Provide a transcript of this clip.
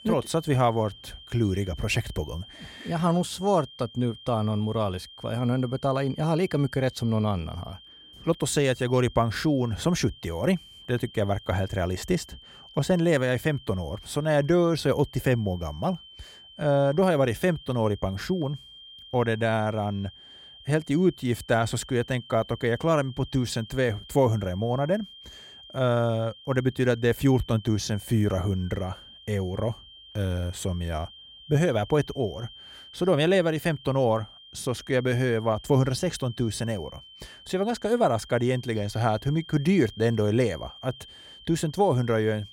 trots no, att vi har vårt kluriga projekt på gång? Jag har nog svårt att nu ta någon moralisk... Kvar. Jag har ändå in... Jag har lika mycket rätt som någon annan har. Låt oss säga att jag går i pension som 70 årig Det tycker jag verkar helt realistiskt. Och sen lever jag i 15 år. Så när jag dör så är jag 85 år gammal. Då har jag varit 15 år i pension och det där helt i utgifter så skulle jag tänka att okay, jag klarar mig på 1200 i månaden. Och det betyder att det är 14 400 euro som jag behöver på ett år. Så då om jag lever i 15 år så skulle jag behöva 216 000 euro. Så jag var ganska överraskad egentligen, så här, att hur mycket, hur dyrt det ändå är att leva. Att 1200 är ju en,